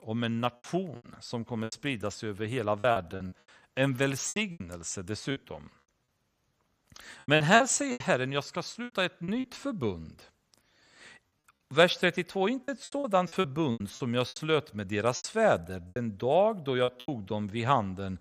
om en nation som kommer spridas över hela världen, en välsignelse dessutom. Men här säger Herren jag ska sluta ett nytt förbund. Vers 32 är inte ett sådant förbund som jag slöt med deras fäder den dag då jag tog dem vid handen